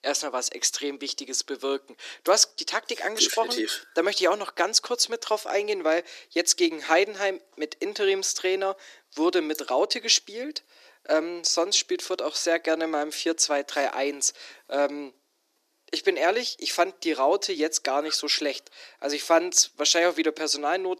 erstmal was extrem Wichtiges bewirken. Du hast die Taktik angesprochen. Da möchte ich auch noch ganz kurz mit drauf eingehen, weil jetzt gegen Heidenheim mit Interimstrainer wurde mit Raute gespielt. Ähm, Sonst spielt Furt auch sehr gerne mal im 4-2-3-1. ich bin ehrlich, ich fand die Raute jetzt gar nicht so schlecht. Also ich fand es wahrscheinlich auch wieder Personalnot